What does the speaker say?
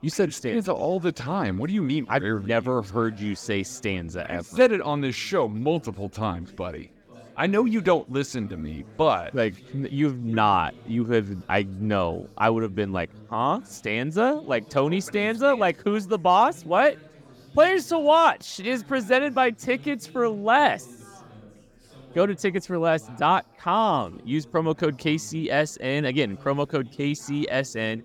You said stanza, stanza all the time. What do you mean? I've never games? heard you say stanza I've said it on this show multiple times, buddy. I know you don't listen to me, but. Like, you've not. You have. I know. I would have been like, huh? Stanza? Like, Tony Open Stanza? Like, who's the boss? What? Players to Watch It is presented by Tickets for Less. Go to ticketsforless.com. Use promo code KCSN. Again, promo code KCSN.